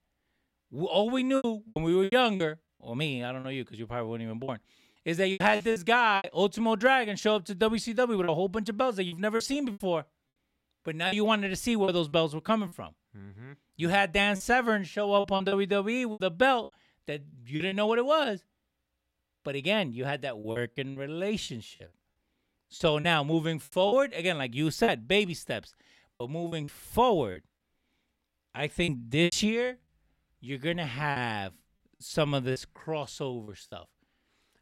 All we knew when we were younger, or me, I don't know you, because you probably weren't even born, is that you had this guy, Ultimo Dragon, show up to WCW with a whole bunch of belts that you've never seen before. But now you wanted to see where those belts were coming from. Mm-hmm. You had Dan Severn show up on WWE with a belt that you didn't know what it was. But again, you had that working relationship. So now moving forward, again, like you said, baby steps, but moving forward i think this year you're gonna have some of this crossover stuff